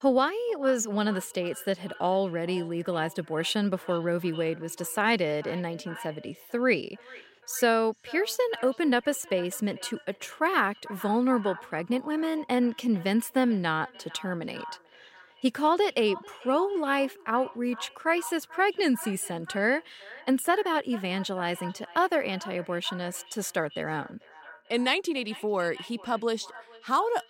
Hawaii was one of the states that had already legalized abortion before Roe v. Wade was decided in 1973. So Pearson opened up a space meant to attract vulnerable pregnant women and convince them not to terminate he called it a pro-life outreach crisis pregnancy center and set about evangelizing to other anti-abortionists to start their own. in nineteen eighty four he published how to